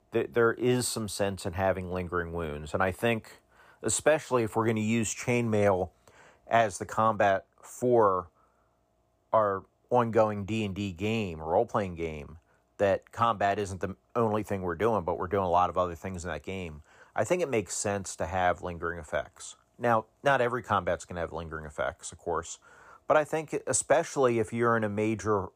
that there is some sense in having lingering wounds and i think especially if we're going to use chainmail as the combat for our ongoing d&d game, role-playing game, that combat isn't the only thing we're doing, but we're doing a lot of other things in that game, i think it makes sense to have lingering effects. now, not every combat's going to have lingering effects, of course, but i think especially if you're in a major